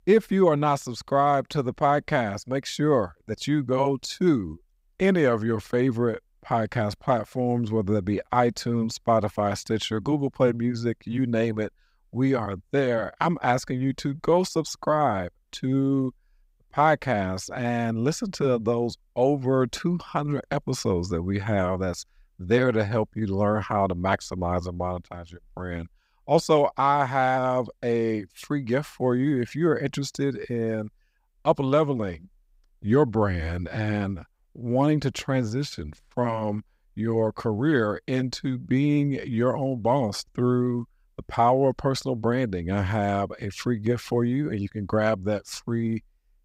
if you are not subscribed to the podcast, make sure that you go to any of your favorite podcast platforms, whether that be iTunes, Spotify, Stitcher, Google Play Music, you name it. We are there. I'm asking you to go subscribe to the podcast and listen to those over 200 episodes that we have that's there to help you learn how to maximize and monetize your brand. Also, I have a free gift for you. If you are interested in up leveling your brand and wanting to transition from your career into being your own boss through the power of personal branding, I have a free gift for you. And you can grab that free